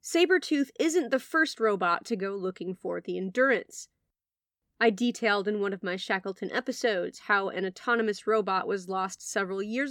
Sabretooth isn't the first robot to go looking for the Endurance. I detailed in one of my Shackleton episodes how an autonomous robot was lost several